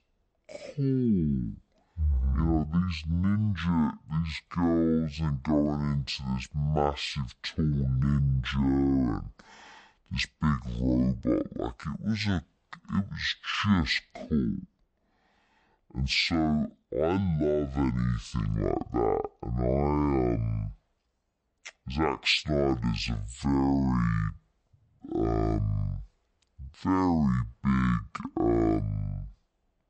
cool mm-hmm. you know these ninja these girls and going into this massive tall ninja and this big robot like it was a it was just cool and so i love anything like that and i um zach snyder is a very um very big um